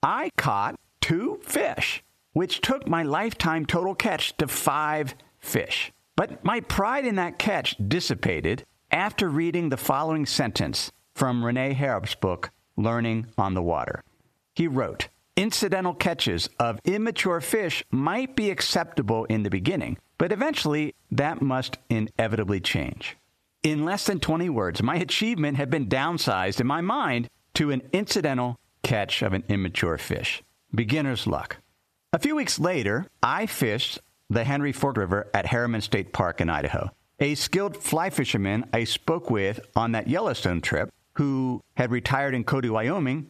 I caught two fish, which took my lifetime total catch to five fish. But my pride in that catch dissipated after reading the following sentence from Rene Harrop's book, Learning on the Water. He wrote, Incidental catches of immature fish might be acceptable in the beginning, but eventually that must inevitably change. In less than 20 words, my achievement had been downsized in my mind to an incidental catch of an immature fish, beginner's luck. A few weeks later, I fished the Henry Fork River at Harriman State Park in Idaho. A skilled fly fisherman I spoke with on that Yellowstone trip, who had retired in Cody, Wyoming,